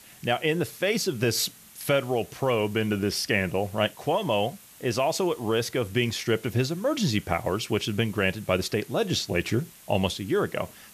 Now, in the face of this federal probe into this scandal, right? Cuomo is also at risk of being stripped of his emergency powers, which had been granted by the state legislature almost a year ago.